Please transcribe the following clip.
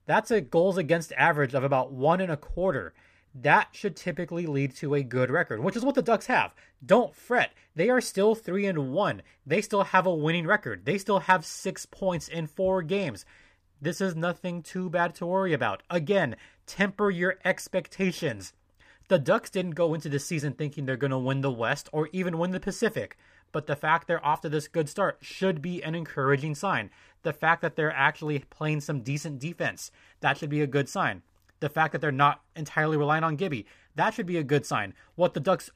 That's a goals against average of about one and a quarter. That should typically lead to a good record, which is what the Ducks have. Don't fret. They are still 3 and 1. They still have a winning record. They still have 6 points in 4 games. This is nothing too bad to worry about. Again, temper your expectations. The Ducks didn't go into this season thinking they're going to win the West or even win the Pacific, but the fact they're off to this good start should be an encouraging sign. The fact that they're actually playing some decent defense, that should be a good sign. The fact that they're not entirely relying on Gibby, that should be a good sign. What the Ducks